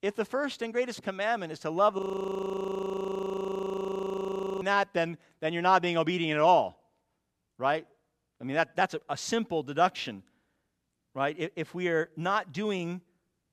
if the first and greatest commandment is to love the doing that, then, then you're not being obedient at all, right? I mean, that, that's a, a simple deduction, right? If we are not doing